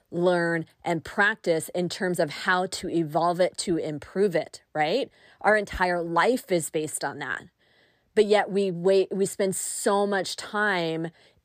learn and practice in terms of how to evolve it to improve it right our entire life is based on that but yet we wait we spend so much time